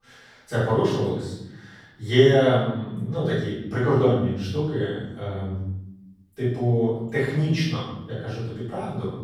це порушувалось, є е, е, е, е, е, такі прикордонні штуки. Е, Типу, технічно я кажу тобі правду,